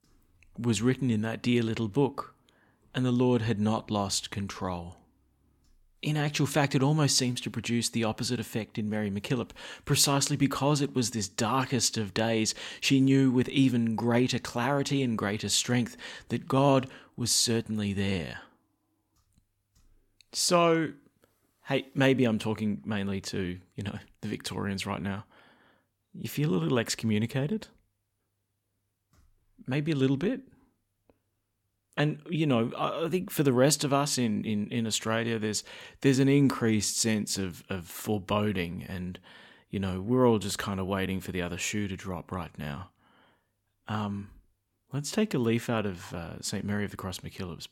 was written in that dear little book. And the Lord had not lost control. In actual fact, it almost seems to produce the opposite effect in Mary MacKillop. Precisely because it was this darkest of days, she knew with even greater clarity and greater strength that God was certainly there. So, hey, maybe I'm talking mainly to, you know, the Victorians right now. You feel a little excommunicated? Maybe a little bit. And, you know, I think for the rest of us in, in, in Australia, there's, there's an increased sense of, of foreboding. And, you know, we're all just kind of waiting for the other shoe to drop right now. Um, let's take a leaf out of uh, St. Mary of the Cross MacKillop's